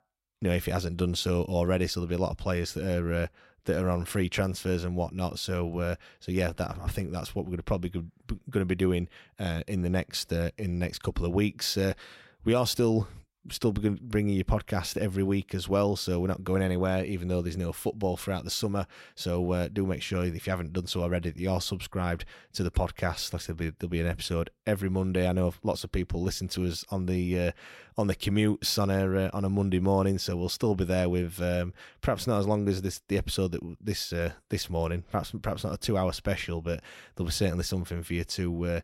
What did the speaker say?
You know, if it hasn't done so already, so there'll be a lot of players that are uh, that are on free transfers and whatnot. So, uh, so yeah, that I think that's what we're going to probably going to be doing uh, in the next uh, in the next couple of weeks. Uh, we are still. Still be bringing your podcast every week as well, so we're not going anywhere. Even though there's no football throughout the summer, so uh, do make sure that if you haven't done so already, that you are subscribed to the podcast. Like I said, there'll be an episode every Monday. I know lots of people listen to us on the uh, on the commute, on a uh, on a Monday morning, so we'll still be there with um, perhaps not as long as this the episode that this uh, this morning, perhaps perhaps not a two hour special, but there'll be certainly something for you to. Uh,